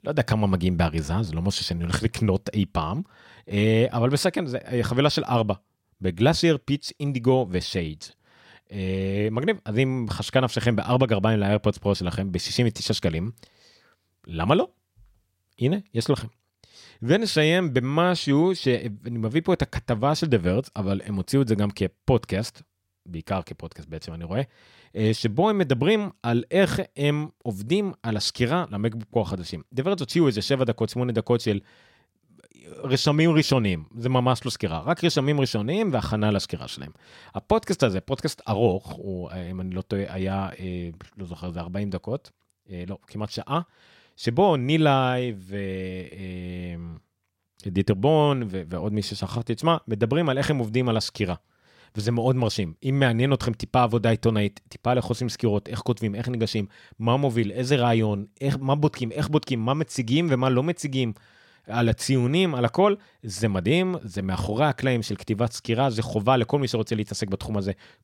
לא יודע כמה מגיעים באריזה זה לא משהו שאני הולך לקנות אי פעם אבל בסכן זה חבילה של ארבע בגלאסייר פיץ' אינדיגו ושייג' מגניב אז אם חשקה נפשכם בארבע גרביים ל-iAirpods שלכם ב-69 שקלים, למה לא? הנה יש לכם. ונסיים במשהו שאני מביא פה את הכתבה של דברץ, אבל הם הוציאו את זה גם כפודקאסט, בעיקר כפודקאסט בעצם אני רואה, שבו הם מדברים על איך הם עובדים על השקירה למקבוקו החדשים. חדשים דברט זאת שיהיו איזה 7 דקות 8 דקות של. רשמים ראשונים זה ממש לא סקירה רק רשמים ראשונים והכנה לשקירה שלהם. הפודקאסט הזה פודקאסט ארוך הוא אם אני לא טועה היה לא זוכר זה 40 דקות לא כמעט שעה. שבו נילאי ודיטר בון ו... ועוד מי ששכחתי את שמה, מדברים על איך הם עובדים על הסקירה. וזה מאוד מרשים אם מעניין אתכם טיפה עבודה עיתונאית טיפה לחוסם סקירות איך כותבים איך ניגשים מה מוביל איזה רעיון איך מה בודקים איך בודקים מה מציגים ומה לא מציגים. על הציונים על הכל זה מדהים זה מאחורי הקלעים של כתיבת סקירה זה חובה לכל מי שרוצה להתעסק בתחום הזה